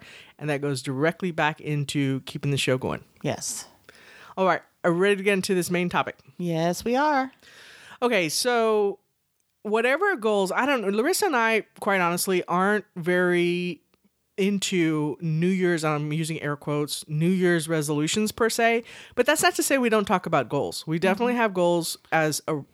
and that goes directly back into keeping the show going. Yes. All right. Are ready again to get into this main topic yes we are okay so whatever goals i don't know, larissa and i quite honestly aren't very into new year's i'm using air quotes new year's resolutions per se but that's not to say we don't talk about goals we definitely mm-hmm. have goals as a